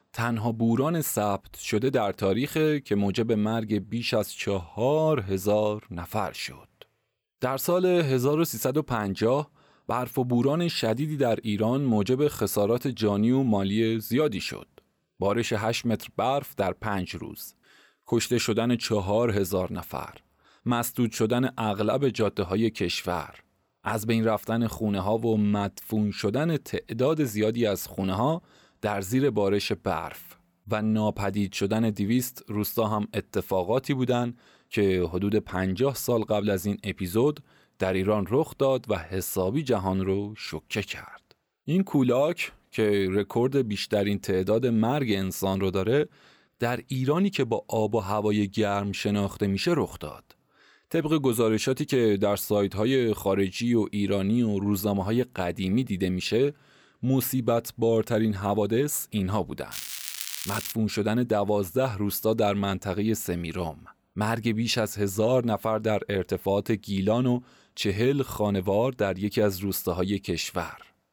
تنها بوران ثبت شده در تاریخ که موجب مرگ بیش از 4000 نفر شد. در سال 1350 برف و بوران شدیدی در ایران موجب خسارات جانی و مالی زیادی شد. بارش 8 متر برف در 5 روز کشته شدن چهار هزار نفر مسدود شدن اغلب جاده های کشور از بین رفتن خونه ها و مدفون شدن تعداد زیادی از خونه ها در زیر بارش برف و ناپدید شدن دیویست روستا هم اتفاقاتی بودند که حدود 50 سال قبل از این اپیزود در ایران رخ داد و حسابی جهان رو شوکه کرد این کولاک که رکورد بیشترین تعداد مرگ انسان رو داره در ایرانی که با آب و هوای گرم شناخته میشه رخ داد طبق گزارشاتی که در سایت های خارجی و ایرانی و روزنامه های قدیمی دیده میشه مصیبت بارترین حوادث اینها بودن مدفون شدن دوازده روستا در منطقه سمیرم مرگ بیش از هزار نفر در ارتفاعات گیلان و چهل خانوار در یکی از روستاهای کشور